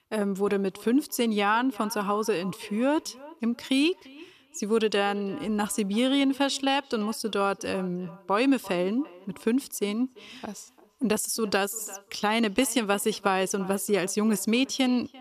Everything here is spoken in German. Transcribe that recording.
wurde mit 15 Jahren von zu Hause entführt im Krieg. Sie wurde dann in, nach Sibirien verschleppt und musste dort ähm, Bäume fällen mit 15. Krass. Und das ist so das kleine bisschen, was ich weiß und was sie als junges Mädchen